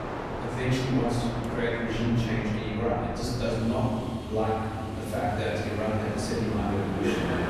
eventually wants to create regime change in iran it just does not like the fact that iran had the 79 revolution